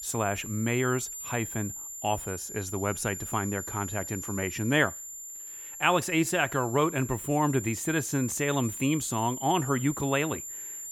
slash mayor's hyphen Office is the website to find their contact information there. Alex Asacker wrote and performed the Citizen Salem theme song on her ukulele.